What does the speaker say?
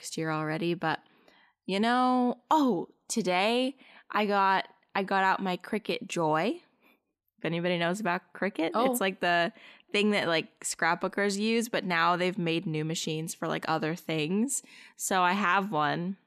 year already, but you know oh today i got i got out my Cricut joy if anybody knows about Cricut, oh. it's like the thing that like scrapbookers use but now they've made new machines for like other things so i have one